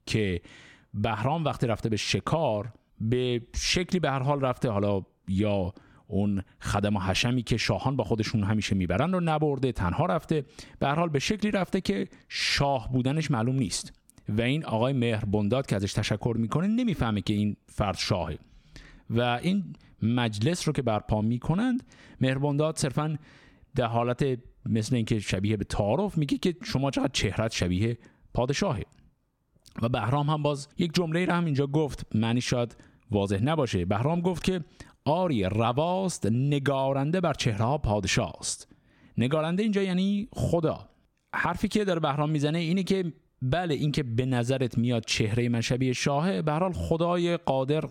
که بهرام وقتی رفته به شکار به شکلی به هر حال رفته حالا یا اون و حشمی که شاهان با خودشون همیشه میبرن رو نبرده تنها رفته به هر حال به شکلی رفته که شاه بودنش معلوم نیست و این آقای مهربنداد که ازش تشکر میکنه نمیفهمه که این فرد شاهه و این مجلس رو که برپا میکنند مهربونداد صرفا در حالت مثل اینکه شبیه به تعارف میگه که شما چقدر چهرت شبیه پادشاهه و بهرام هم باز یک جمله را هم اینجا گفت معنی شاید واضح نباشه بهرام گفت که آری رواست نگارنده بر چهره پادشاه است نگارنده اینجا یعنی خدا حرفی که داره بهرام میزنه اینه که بله اینکه به نظرت میاد چهره من شبیه شاهه به خدای قادر